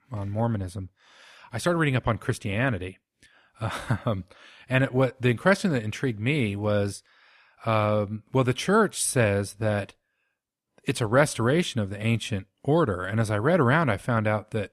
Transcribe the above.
on Mormonism. I started reading up on Christianity, um, and it, what the question that intrigued me was: um, Well, the church says that it's a restoration of the ancient order, and as I read around, I found out that